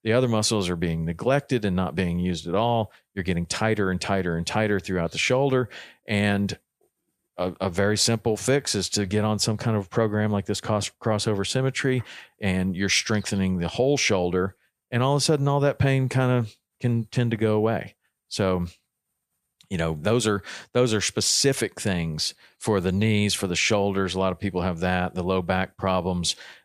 the other muscles are being neglected and not being used at all you're getting tighter and tighter and tighter throughout the shoulder and a, a very simple fix is to get on some kind of program like this cross crossover symmetry and you're strengthening the whole shoulder and all of a sudden all that pain kind of can tend to go away so you know, those are those are specific things for the knees, for the shoulders. A lot of people have that. The low back problems